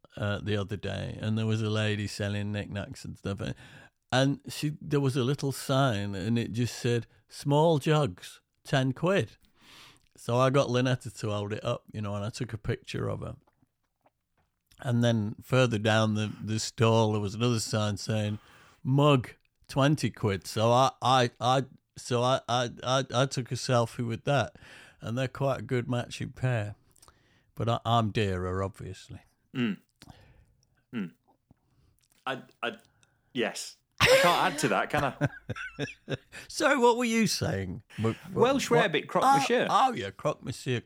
uh, the other day, and there was a lady selling knickknacks and stuff. And she. there was a little sign, and it just said, small jugs, 10 quid. So I got Lynetta to hold it up, you know, and I took a picture of her. And then further down the, the stall, there was another sign saying, mug, 20 quid. So I I I so I, I, I took a selfie with that. And they're quite a good matching pair. But I, I'm dearer, obviously. Mm. Mm. I, I, yes. I can't add to that, can I? so, what were you saying? Welsh rarebit, crock monsieur. Oh, oh, yeah, croc monsieur,